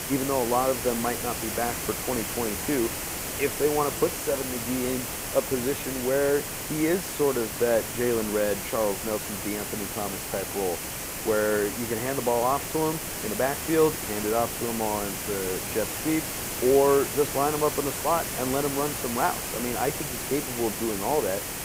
even though a lot of them might not be back for 2022, if they want to put Seven McGee in a position where he is sort of that Jalen Red, Charles Nelson, D'Anthony Thomas type role, where you can hand the ball off to him in the backfield, hand it off to him on the jet sweep, or just line him up in the slot and let him run some routes. I mean, I think he's capable of doing all that,